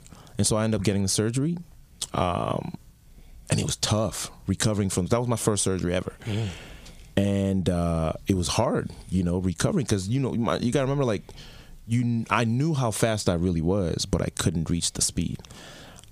And so I end up getting the surgery, um, and it was tough recovering from. That was my first surgery ever, mm. and uh, it was hard, you know, recovering because you know you, you got to remember like you I knew how fast I really was but I couldn't reach the speed.